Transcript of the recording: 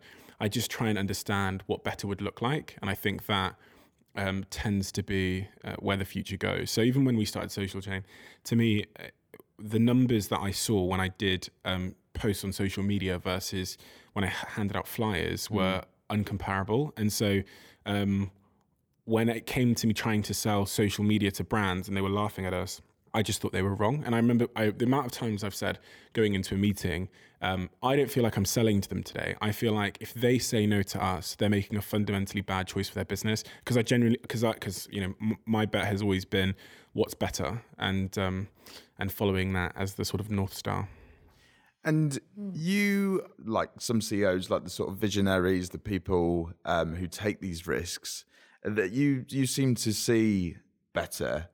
I just try and understand what better would look like. And I think that um, tends to be uh, where the future goes. So even when we started Social Chain, to me, the numbers that I saw when I did. Um, posts on social media versus when I handed out flyers were incomparable. Mm. And so um, when it came to me trying to sell social media to brands, and they were laughing at us, I just thought they were wrong. And I remember I, the amount of times I've said, going into a meeting, um, I don't feel like I'm selling to them today. I feel like if they say no to us, they're making a fundamentally bad choice for their business. Because I genuinely because I because you know, m- my bet has always been what's better and, um, and following that as the sort of North Star. And you, like some CEOs, like the sort of visionaries, the people um, who take these risks, that you, you seem to see better